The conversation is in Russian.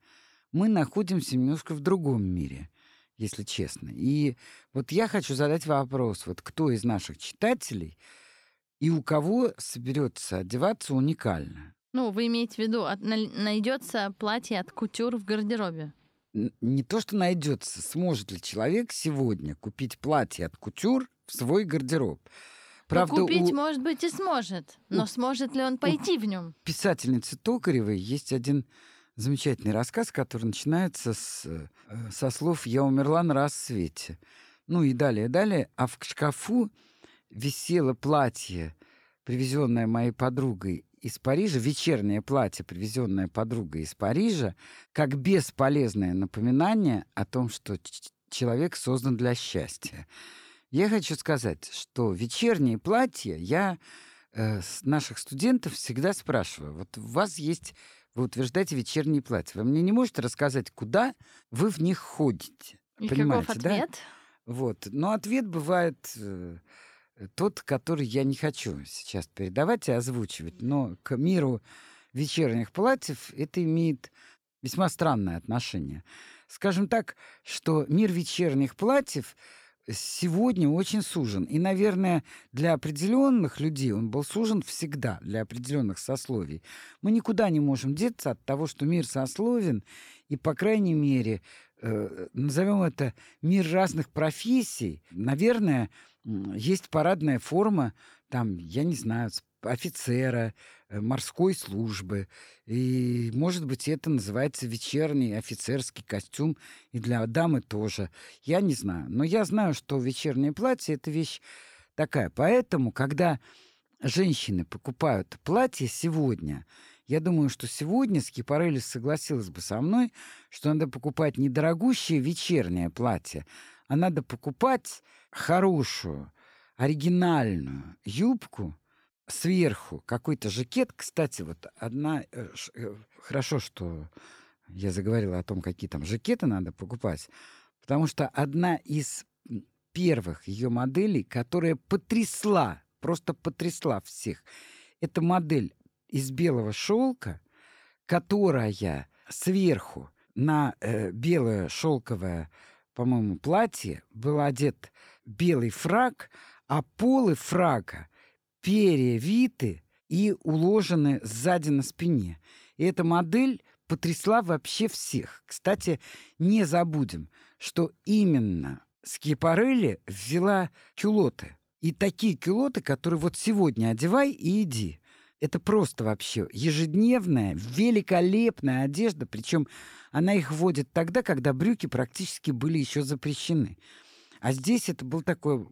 мы находимся немножко в другом мире, если честно. И вот я хочу задать вопрос, вот кто из наших читателей и у кого соберется одеваться уникально? Ну, вы имеете в виду, найдется платье от кутюр в гардеробе? Не то, что найдется. Сможет ли человек сегодня купить платье от кутюр? В свой гардероб. Но Правда? Купить, у... может быть, и сможет, но ну, сможет ли он пойти у в нем. Писательницы Токаревой есть один замечательный рассказ, который начинается с, со слов ⁇ Я умерла на рассвете ⁇ Ну и далее, и далее, а в шкафу висело платье, привезенное моей подругой из Парижа, вечернее платье, привезенное подругой из Парижа, как бесполезное напоминание о том, что человек создан для счастья. Я хочу сказать, что вечерние платья я с э, наших студентов всегда спрашиваю: вот у вас есть вы утверждаете вечерние платья? Вы мне не можете рассказать, куда вы в них ходите? И Понимаете? Каков ответ? Да. Нет. Вот. Но ответ бывает э, тот, который я не хочу сейчас передавать и озвучивать. Но к миру вечерних платьев это имеет весьма странное отношение. Скажем так, что мир вечерних платьев сегодня очень сужен. И, наверное, для определенных людей он был сужен всегда, для определенных сословий. Мы никуда не можем деться от того, что мир сословен и, по крайней мере, назовем это мир разных профессий, наверное, есть парадная форма, там, я не знаю, офицера, морской службы. И, может быть, это называется вечерний офицерский костюм. И для дамы тоже. Я не знаю. Но я знаю, что вечернее платье – это вещь такая. Поэтому, когда Женщины покупают платье сегодня. Я думаю, что сегодня скипоро согласилась бы со мной, что надо покупать недорогущее вечернее платье, а надо покупать хорошую оригинальную юбку сверху какой-то жакет. Кстати, вот одна хорошо, что я заговорила о том, какие там жакеты надо покупать, потому что одна из первых ее моделей, которая потрясла просто потрясла всех. Это модель из белого шелка, которая сверху на э, белое шелковое, по-моему, платье был одет белый фраг, а полы фрага перевиты и уложены сзади на спине. И эта модель потрясла вообще всех. Кстати, не забудем, что именно Скепарыли взяла чулоты. И такие килоты, которые вот сегодня одевай и иди. Это просто вообще ежедневная, великолепная одежда. Причем она их вводит тогда, когда брюки практически были еще запрещены. А здесь это был такой